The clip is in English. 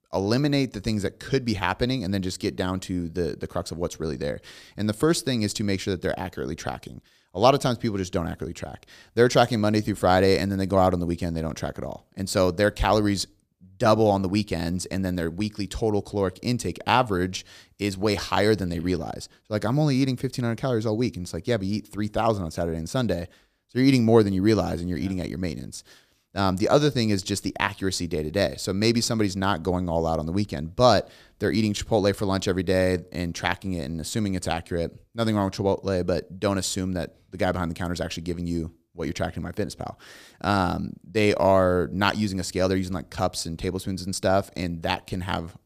eliminate the things that could be happening and then just get down to the, the crux of what's really there and the first thing is to make sure that they're accurately tracking a lot of times, people just don't accurately track. They're tracking Monday through Friday, and then they go out on the weekend, they don't track at all. And so their calories double on the weekends, and then their weekly total caloric intake average is way higher than they realize. So like, I'm only eating 1,500 calories all week. And it's like, yeah, but you eat 3,000 on Saturday and Sunday. So you're eating more than you realize, and you're yeah. eating at your maintenance. Um, the other thing is just the accuracy day-to-day so maybe somebody's not going all out on the weekend but they're eating chipotle for lunch every day and tracking it and assuming it's accurate nothing wrong with chipotle but don't assume that the guy behind the counter is actually giving you what you're tracking my fitness pal um, they are not using a scale they're using like cups and tablespoons and stuff and that can have